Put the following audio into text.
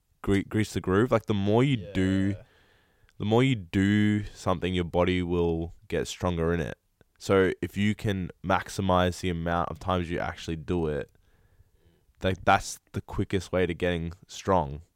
grease the groove like the more you yeah. do the more you do something your body will get stronger in it so if you can maximize the amount of times you actually do it like that's the quickest way to getting strong